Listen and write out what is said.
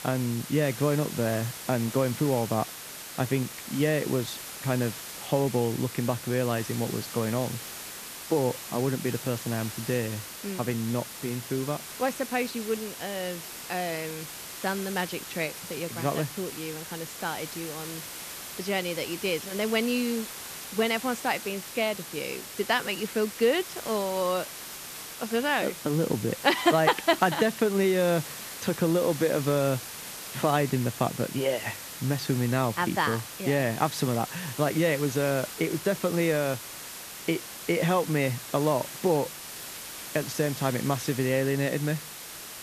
And yeah, growing up there and going through all that, I think, yeah, it was kind of horrible looking back realising what was going on. But I wouldn't be the person I am today, mm. having not been through that. Well I suppose you wouldn't have um, done the magic trick that your exactly. grandmother taught you and kind of started you on the journey that you did. And then when you when everyone started being scared of you, did that make you feel good or I don't know a, a little bit. Like I definitely uh, took a little bit of a uh, pride in the fact that yeah, mess with me now, have people. That. Yeah. yeah, have some of that. Like yeah, it was a uh, it was definitely a uh, it it helped me a lot. But at the same time, it massively alienated me.